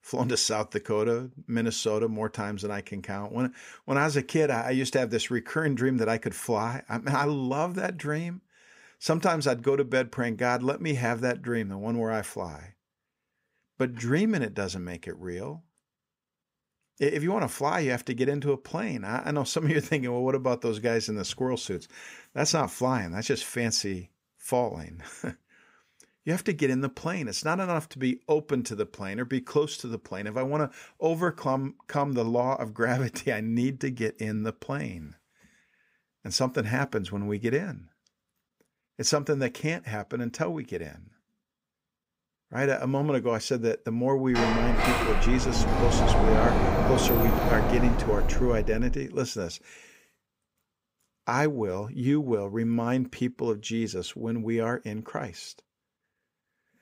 flown to South Dakota, Minnesota, more times than I can count. When, when I was a kid, I used to have this recurring dream that I could fly. I, mean, I love that dream. Sometimes I'd go to bed praying, God, let me have that dream, the one where I fly. But dreaming it doesn't make it real. If you want to fly, you have to get into a plane. I know some of you are thinking, well, what about those guys in the squirrel suits? That's not flying, that's just fancy falling. you have to get in the plane. It's not enough to be open to the plane or be close to the plane. If I want to overcome the law of gravity, I need to get in the plane. And something happens when we get in, it's something that can't happen until we get in. Right a moment ago I said that the more we remind people of Jesus, the closest we are, closer we are getting to our true identity. Listen to this. I will, you will, remind people of Jesus when we are in Christ.